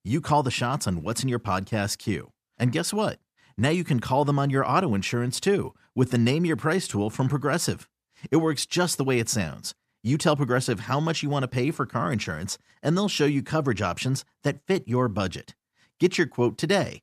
you call the shots on what's in your podcast queue. And guess what? Now you can call them on your auto insurance too with the Name Your Price tool from Progressive. It works just the way it sounds. You tell Progressive how much you want to pay for car insurance, and they'll show you coverage options that fit your budget. Get your quote today